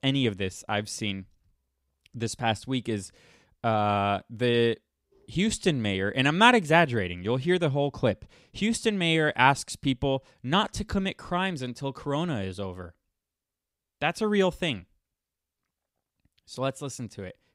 any of this I've seen this past week is uh, the Houston mayor. And I'm not exaggerating, you'll hear the whole clip. Houston mayor asks people not to commit crimes until Corona is over. That's a real thing. So let's listen to it